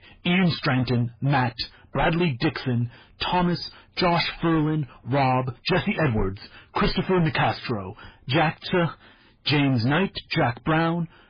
Ian Stranton, Matt, Bradley Dixon, Thomas, Josh Ferlin, Rob, Jesse Edwards, Christopher Nicastro, Jack Tsa, James Knight, Jack Brown,